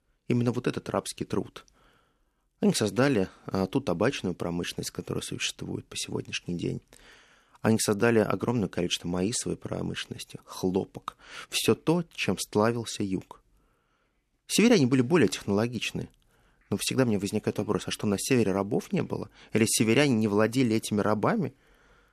Именно вот этот рабский труд. Они создали ту табачную промышленность, которая существует по сегодняшний день. Они создали огромное количество маисовой промышленности, хлопок. Все то, чем славился юг. Северяне были более технологичны. Но всегда мне возникает вопрос, а что, на севере рабов не было? Или северяне не владели этими рабами?